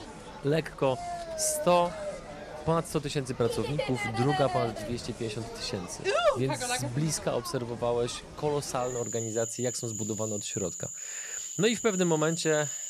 lekko 100, ponad 100 tysięcy pracowników, druga ponad 250 tysięcy. Więc z bliska obserwowałeś kolosalne organizacje, jak są zbudowane od środka. No i w pewnym momencie